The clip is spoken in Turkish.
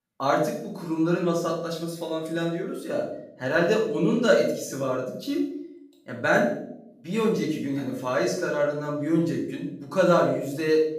artık bu kurumların vasatlaşması falan filan diyoruz ya Herhalde onun da etkisi vardı ki ya ben bir önceki gün yani faiz kararından bir önceki gün bu kadar yüzde